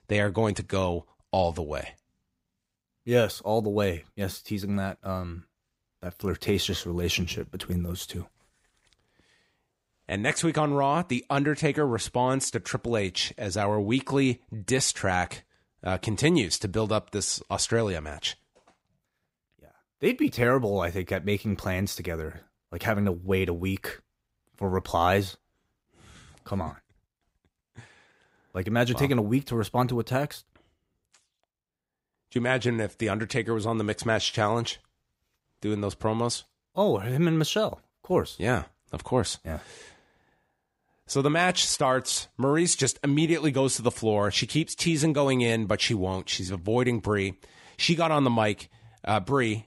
they are going to go all the way. Yes, all the way. Yes, teasing that um that flirtatious relationship between those two. And next week on Raw, the Undertaker responds to Triple H as our weekly diss track uh, continues to build up this Australia match. Yeah, they'd be terrible, I think, at making plans together. Like having to wait a week for replies. Come on. Like, imagine wow. taking a week to respond to a text. Do you imagine if the Undertaker was on the Mixed Match Challenge, doing those promos? Oh, him and Michelle, of course. Yeah, of course. Yeah. So the match starts. Maurice just immediately goes to the floor. She keeps teasing going in, but she won't. She's avoiding Brie. She got on the mic, uh, Brie,